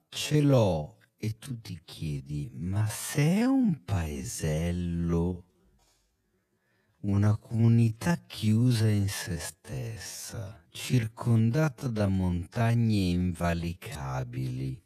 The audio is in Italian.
ce l'ho. E tu ti chiedi, ma se è un paesello, una comunità chiusa in se stessa, circondata da montagne invalicabili,